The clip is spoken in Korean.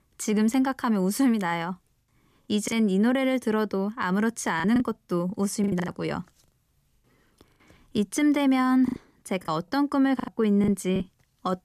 지금 생각하면 웃음이 나요. 이젠 이 노래를 들어도 아무렇지 않은 것도 웃음이 나고요. 이쯤 되면 제가 어떤 꿈을 갖고 있는지,